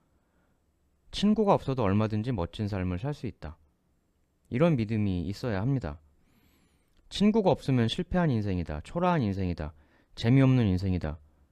친구가 없어도 얼마든지 멋진 삶을 살수 있다. 이런 믿음이 있어야 합니다. 친구가 없으면 실패한 인생이다, 초라한 인생이다, 재미없는 인생이다.